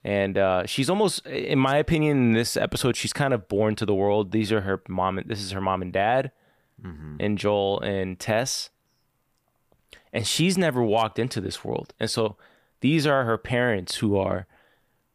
And uh, she's almost, in my opinion, in this episode, she's kind of born to the world. These are her mom, this is her mom and dad, mm-hmm. and Joel and Tess. And she's never walked into this world, and so these are her parents who are